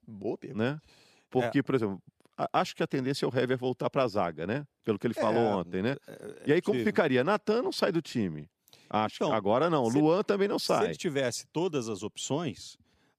Bob, né? Porque, é. por exemplo. Acho que a tendência é o Hever voltar para a zaga, né? Pelo que ele é, falou ontem, né? E aí é como ficaria? Nathan não sai do time. Acho então, que agora não. Luan também não sai. Se ele tivesse todas as opções,